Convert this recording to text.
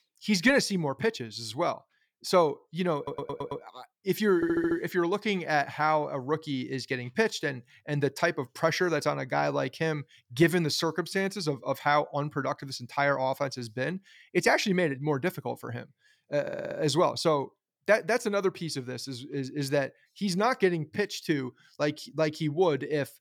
he's going to see more pitches as well so you know if you're if you're looking at how a rookie is getting pitched and and the type of pressure that's on a guy like him given the circumstances of, of how unproductive this entire offense has been it's actually made it more difficult for him uh, as well so that that's another piece of this is, is is that he's not getting pitched to like like he would if